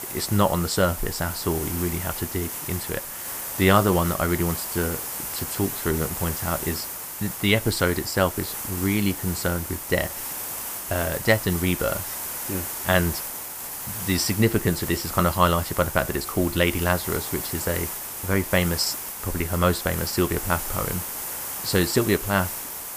it's not on the surface at all. You really have to dig into it. The other one that I really wanted to to talk through and point out is th- the episode itself is really concerned with death, uh, death and rebirth, yeah. and the significance of this is kind of highlighted by the fact that it's called Lady Lazarus, which is a, a very famous, probably her most famous Sylvia Plath poem. So Sylvia Plath.